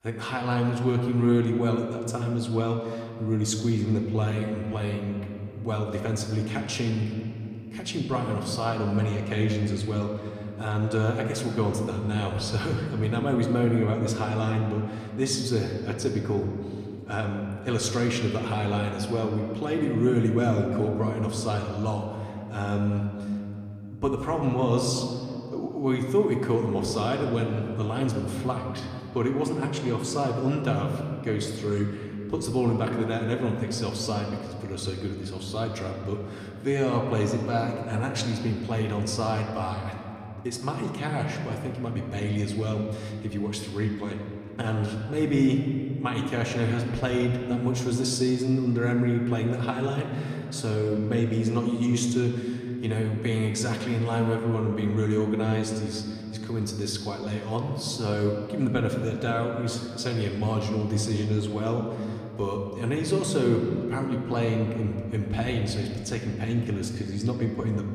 I think the high line was working really well at that time as well. We were really squeezing the play and playing well defensively, catching catching Brighton offside on many occasions as well. And uh, I guess we'll go on to that now. So, I mean, I'm always moaning about this high line, but this is a, a typical um, illustration of that high line as well. We played it really well and caught Brighton offside a lot. Um, but the problem was, we thought we caught them offside when the line's been flagged, but it wasn't actually offside. Undav goes through, puts the ball in the back of the net, and everyone thinks it's offside because Villa are so good at this offside trap, but VR plays it back, and actually he's been played onside by... It's Matty Cash, but I think it might be Bailey as well, if you watch the replay. And maybe Matty Cash you know, hasn't played that much for this season under Emery playing that high line, so maybe he's not used to you know, being exactly in line with everyone and being really organized, he's he's come into this quite late on. So give him the benefit of the doubt, it's it's only a marginal decision as well. But, and he's also apparently playing in, in pain, so he's taking painkillers because he's not been put in the